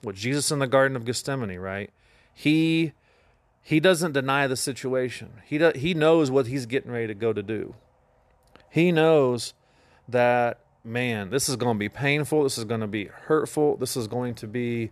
with Jesus in the Garden of Gethsemane, right? He, he doesn't deny the situation, he, does, he knows what he's getting ready to go to do. He knows that, man, this is going to be painful, this is going to be hurtful, this is going to be